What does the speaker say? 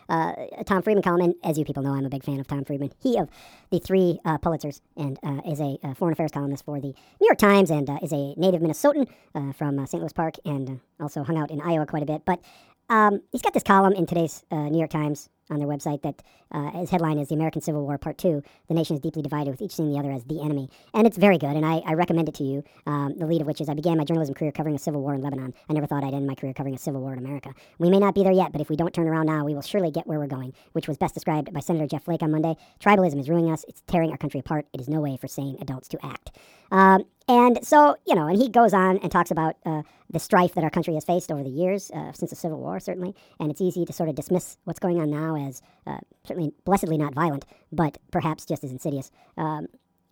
a Tom Friedman column and as you people know I'm a big fan of Tom Friedman he of the three uh, Pulitzers and uh, is a uh, foreign affairs columnist for the New York Times and uh, is a native Minnesotan uh, from uh, St. Louis Park and uh, also hung out in Iowa quite a bit but um, he's got this column in today's uh, New York Times on their website that uh his headline is the American Civil War part two: The nation is deeply divided with each seeing the other as the enemy and it's very good and i I recommend it to you um the lead of which is I began my journalism career covering a civil war in Lebanon. I never thought i 'd end my career covering a civil war in America. We may not be there yet, but if we don't turn around now, we will surely get where we're going. Which was best described by Senator Jeff Flake on Monday. Tribalism is ruining us. It's tearing our country apart. It is no way for sane adults to act. Um, and so, you know, and he goes on and talks about uh, the strife that our country has faced over the years uh, since the Civil War, certainly. And it's easy to sort of dismiss what's going on now as uh, certainly blessedly not violent, but perhaps just as insidious. Um,